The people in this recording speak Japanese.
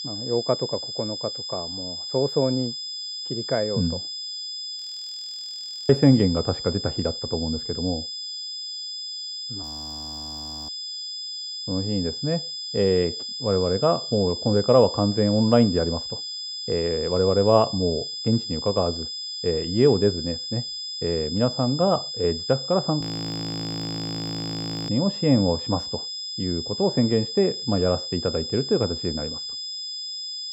け8日とか9日とか、もう早々に切り替えようと、うん態宣言が確か出た日だったと思うんですけども。まはい、その日にです、ね、でわれわれがもう、これからは完全オンラインでやりますと、われわれはもう現地に伺わず、えー、家を出ずねですね、えー、皆さんが自宅から参信を支援をしますということを宣言して、まあ、やらせていただいているという形になりますと